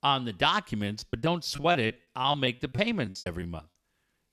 on the documents, but don't sweat it. I'll make the payments every month.